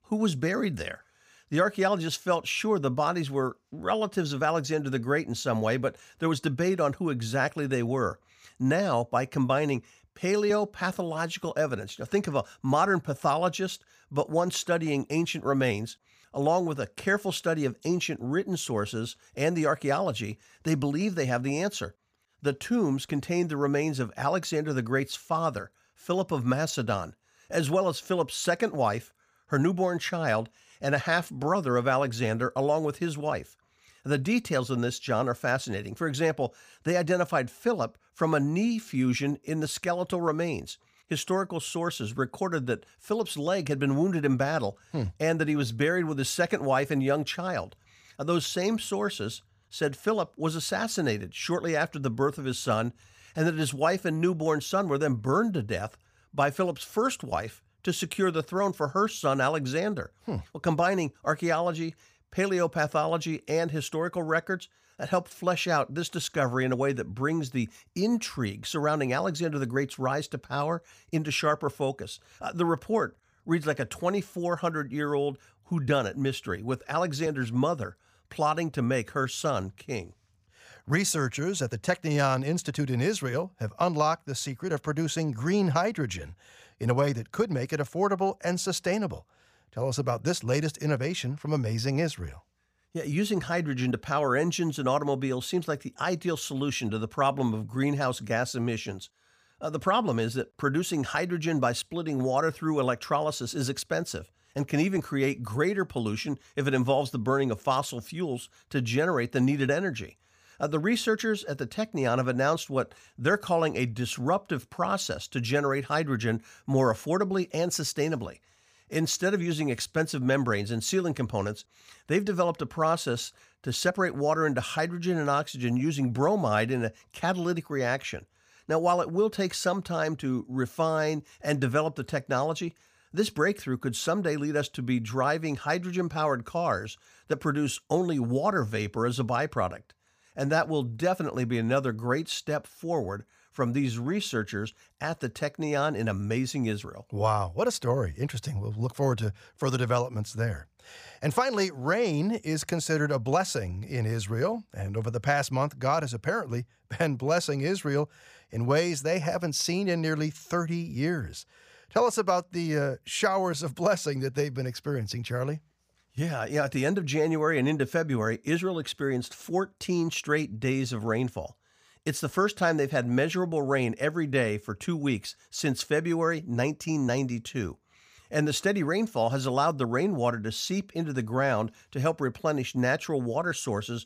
who was buried there? The archaeologists felt sure the bodies were relatives of Alexander the Great in some way, but there was debate on who exactly they were now by combining paleopathological evidence now think of a modern pathologist but one studying ancient remains along with a careful study of ancient written sources and the archaeology they believe they have the answer the tombs contained the remains of alexander the great's father philip of macedon as well as philip's second wife her newborn child and a half brother of alexander along with his wife. The details in this, John, are fascinating. For example, they identified Philip from a knee fusion in the skeletal remains. Historical sources recorded that Philip's leg had been wounded in battle, hmm. and that he was buried with his second wife and young child. Those same sources said Philip was assassinated shortly after the birth of his son, and that his wife and newborn son were then burned to death by Philip's first wife to secure the throne for her son Alexander. Hmm. Well, combining archaeology. Paleopathology and historical records that help flesh out this discovery in a way that brings the intrigue surrounding Alexander the Great's rise to power into sharper focus. Uh, the report reads like a 2,400 year old whodunit mystery, with Alexander's mother plotting to make her son king. Researchers at the Technion Institute in Israel have unlocked the secret of producing green hydrogen in a way that could make it affordable and sustainable. Tell us about this latest innovation from amazing Israel. Yeah, using hydrogen to power engines and automobiles seems like the ideal solution to the problem of greenhouse gas emissions. Uh, the problem is that producing hydrogen by splitting water through electrolysis is expensive and can even create greater pollution if it involves the burning of fossil fuels to generate the needed energy. Uh, the researchers at the Technion have announced what they're calling a disruptive process to generate hydrogen more affordably and sustainably. Instead of using expensive membranes and sealing components, they've developed a process to separate water into hydrogen and oxygen using bromide in a catalytic reaction. Now, while it will take some time to refine and develop the technology, this breakthrough could someday lead us to be driving hydrogen powered cars that produce only water vapor as a byproduct. And that will definitely be another great step forward. From these researchers at the Technion in amazing Israel. Wow, what a story. Interesting. We'll look forward to further developments there. And finally, rain is considered a blessing in Israel. And over the past month, God has apparently been blessing Israel in ways they haven't seen in nearly 30 years. Tell us about the uh, showers of blessing that they've been experiencing, Charlie. Yeah, yeah. At the end of January and into February, Israel experienced 14 straight days of rainfall. It's the first time they've had measurable rain every day for two weeks since February 1992. And the steady rainfall has allowed the rainwater to seep into the ground to help replenish natural water sources